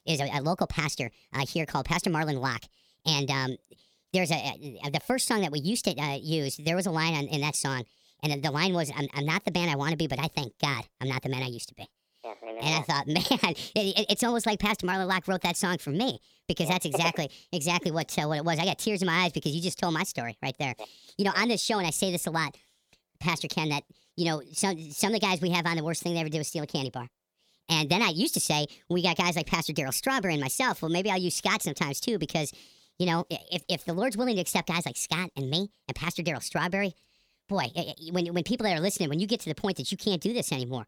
is a, a local pastor uh, here called Pastor Marlon Locke, and. um, there's a, a the first song that we used to uh, use there was a line on in that song and the, the line was i'm I'm not the man i want to be but i thank god i'm not the man i used to be yeah, I and that. i thought man it, it, it's almost like pastor marlon locke wrote that song for me because yeah. that's exactly exactly what, uh, what it was i got tears in my eyes because you just told my story right there yeah. you know yeah. on this show and i say this a lot pastor ken that you know, some some of the guys we have on—the worst thing they ever did was steal a candy bar. And then I used to say, "We got guys like Pastor Daryl Strawberry and myself. Well, maybe I'll use Scott sometimes too, because, you know, if if the Lord's willing to accept guys like Scott and me and Pastor Daryl Strawberry, boy, it, it, when when people that are listening, when you get to the point that you can't do this anymore."